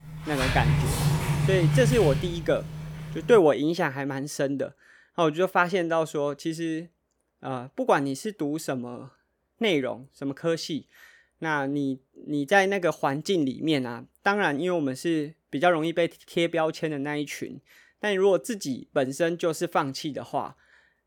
那种感觉，所以这是我第一个就对我影响还蛮深的。那我就发现到说，其实呃，不管你是读什么内容、什么科系，那你你在那个环境里面啊，当然，因为我们是比较容易被贴标签的那一群。但如果自己本身就是放弃的话